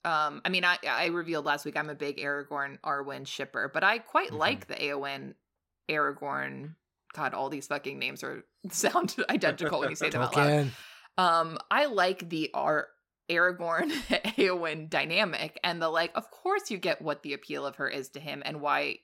Um, I mean, I, I revealed last week I'm a big Aragorn Arwen shipper, but I quite mm-hmm. like the Aowen, Aragorn. Mm-hmm. God, all these fucking names are sound identical when you say them out loud. Can. Um, I like the Ar- Aragorn Aowen dynamic, and the like. Of course, you get what the appeal of her is to him, and why.